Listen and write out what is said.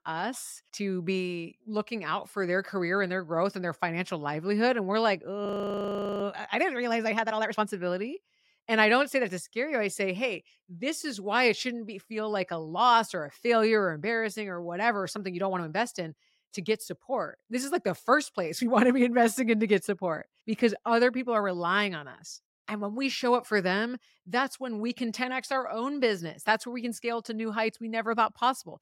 us to be looking out for their career and their growth and their financial livelihood. And we're like, oh, I didn't realize I had that all that responsibility. And I don't say that to scare you. I say, hey, this is why it shouldn't be feel like a loss or a failure or embarrassing or whatever, something you don't want to invest in. To get support. This is like the first place we want to be investing in to get support because other people are relying on us. And when we show up for them, that's when we can 10x our own business. That's where we can scale to new heights we never thought possible.